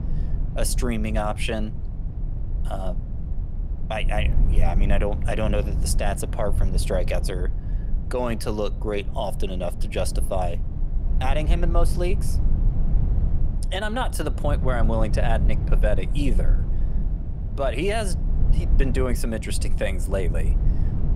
a streaming option. Uh, I, I yeah, I mean, I don't I don't know that the stats apart from the strikeouts are going to look great often enough to justify adding him in most leagues. And I'm not to the point where I'm willing to add Nick Pavetta either, but he has he been doing some interesting things lately.